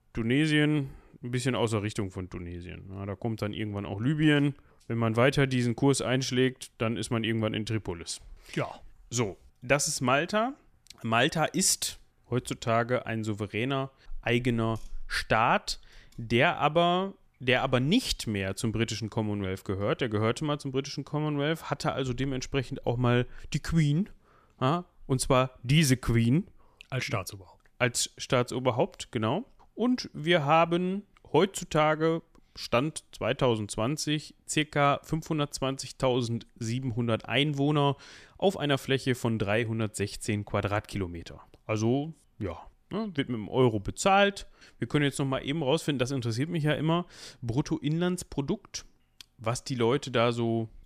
Tunesien, ein bisschen außer Richtung von Tunesien. Da kommt dann irgendwann auch Libyen. Wenn man weiter diesen Kurs einschlägt, dann ist man irgendwann in Tripolis. Ja. So, das ist Malta. Malta ist heutzutage ein souveräner eigener Staat, der aber der aber nicht mehr zum britischen Commonwealth gehört. Der gehörte mal zum britischen Commonwealth, hatte also dementsprechend auch mal die Queen, und zwar diese Queen als Staatsoberhaupt. Als Staatsoberhaupt, genau. Und wir haben heutzutage, Stand 2020, circa 520.700 Einwohner auf einer Fläche von 316 Quadratkilometer. Also, ja, ne, wird mit dem Euro bezahlt. Wir können jetzt nochmal eben rausfinden, das interessiert mich ja immer, Bruttoinlandsprodukt, was die Leute da so